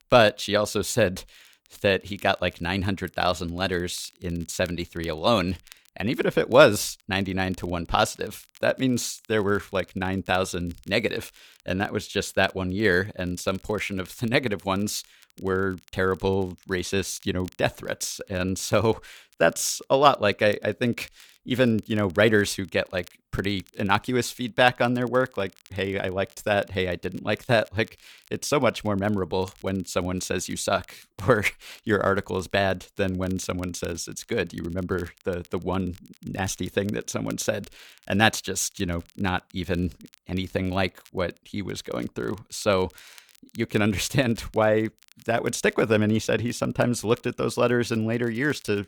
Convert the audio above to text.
But she also said that he got like 900,000 letters in '73 alone. And even if it was 99 to 1 positive, that means there were, like, 9,000 negative, and that was just that one year, and some portion of the negative ones were terrible, racist, you know, death threats. And so that's a lot, like, I, I think— even you know writers who get like pretty innocuous feedback on their work like hey i liked that hey i didn't like that like it's so much more memorable when someone says you suck or your article is bad than when someone says it's good you remember the the one nasty thing that someone said and that's just you know not even anything like what he was going through so you can understand why that would stick with him. And he said he sometimes looked at those letters in later years to